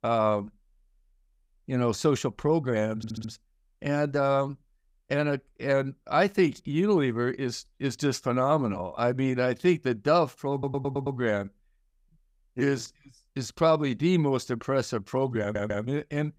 you know, social programs and. Um, and, a, and I think Unilever is is just phenomenal. I mean, I think the Dove program is yes. is probably the most impressive program, and